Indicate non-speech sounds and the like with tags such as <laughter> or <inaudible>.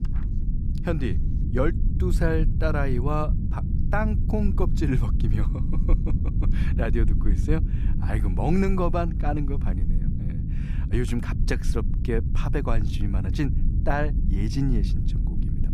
현디 12살 딸아이와 박... 바- 땅콩껍질을 벗기며. <laughs> 라디오 듣고 있어요. 아이고, 먹는 거 반, 까는 거 반이네요. 예. 요즘 갑작스럽게 팝에 관심이 많아진 딸 예진 예신청 곡입니다